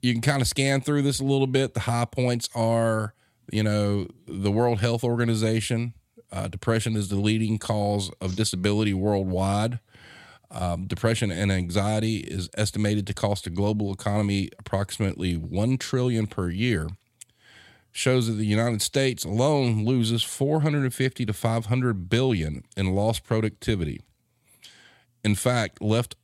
you can kind of scan through this a little bit. The high points are, you know, the World Health Organization, uh, depression is the leading cause of disability worldwide. Uh, depression and anxiety is estimated to cost the global economy approximately 1 trillion per year shows that the united states alone loses 450 to 500 billion in lost productivity in fact left